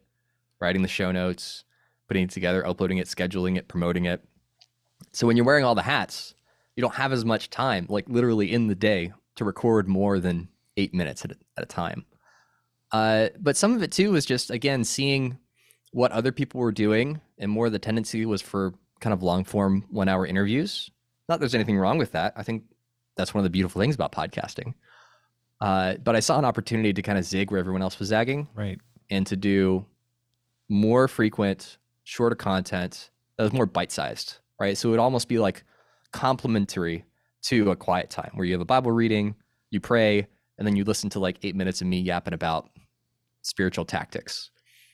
writing the show notes, putting it together, uploading it, scheduling it, promoting it. So when you're wearing all the hats, you don't have as much time, like literally in the day, to record more than eight minutes at a time. Uh, but some of it too was just, again, seeing what other people were doing and more of the tendency was for. Kind of long form, one hour interviews. Not that there's anything wrong with that. I think that's one of the beautiful things about podcasting. Uh, but I saw an opportunity to kind of zig where everyone else was zagging, right? And to do more frequent, shorter content that was more bite sized, right? So it would almost be like complementary to a quiet time where you have a Bible reading, you pray, and then you listen to like eight minutes of me yapping about spiritual tactics